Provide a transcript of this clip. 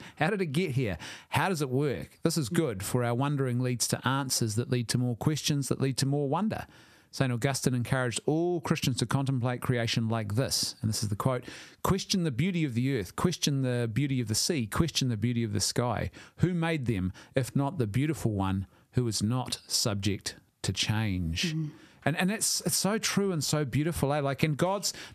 how did it get here how does it work this is good for our wondering leads to answers that lead to more questions that lead to more wonder saint augustine encouraged all christians to contemplate creation like this and this is the quote question the beauty of the earth question the beauty of the sea question the beauty of the sky who made them if not the beautiful one who is not subject to change mm. and and it's so true and so beautiful eh? like in god's